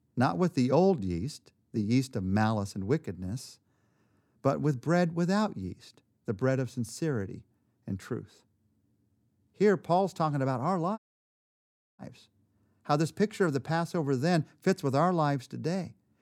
not with the old yeast, the yeast of malice and wickedness, but with bread without yeast, the bread of sincerity and truth. Here, Paul's talking about our lives, how this picture of the Passover then fits with our lives today.